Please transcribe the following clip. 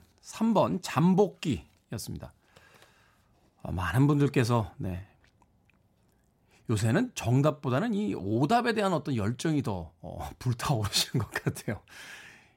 3번 잠복기 였습니다. 많은 분들께서, 네. 요새는 정답보다는 이 오답에 대한 어떤 열정이 더 불타오르시는 것 같아요.